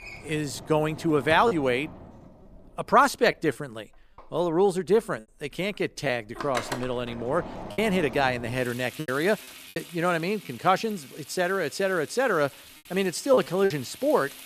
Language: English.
is going to evaluate a prospect differently. Well, the rules are different. They can't get tagged across the middle anymore, can't hit a guy in the head or neck area. You, you know what I mean? Concussions, et cetera, et cetera, et cetera. I mean, it's still a collision sport,